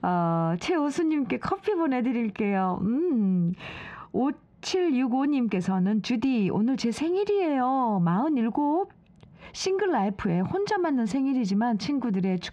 최우수님께 커피 보내드릴게요. 음. 5765님께서는, 주디, 오늘 제 생일이에요. 47? 싱글 라이프에 혼자 맞는 생일이지만 친구들의